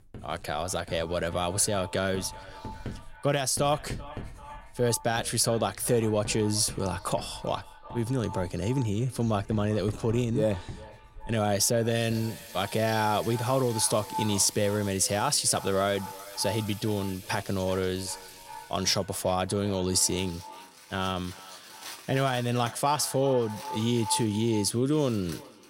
okay, I was like, yeah, whatever. We'll see how it goes. Got our stock. First batch, we sold like thirty watches. We're like, oh, like we've nearly broken even here from like the money that we have put in. Yeah. Anyway, so then like our, we'd hold all the stock in his spare room at his house, just up the road. So he'd be doing packing orders on Shopify, doing all this thing. Um. Anyway, and then like fast forward a year, two years, we we're doing.